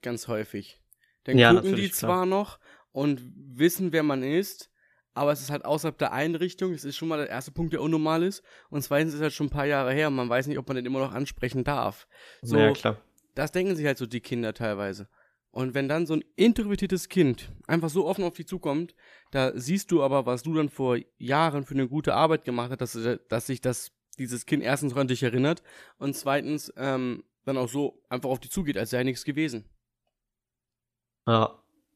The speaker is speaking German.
ganz häufig. Dann gucken ja, die klar. zwar noch und wissen, wer man ist, aber es ist halt außerhalb der Einrichtung. es ist schon mal der erste Punkt, der unnormal ist. Und zweitens ist es halt schon ein paar Jahre her und man weiß nicht, ob man den immer noch ansprechen darf. Also, so, ja, klar. Das denken sich halt so die Kinder teilweise. Und wenn dann so ein interpretiertes Kind einfach so offen auf dich zukommt, da siehst du aber, was du dann vor Jahren für eine gute Arbeit gemacht hast, dass, dass sich das dieses Kind erstens an dich erinnert und zweitens ähm, dann auch so einfach auf die zugeht, als sei ja nichts gewesen. Ja. Ah.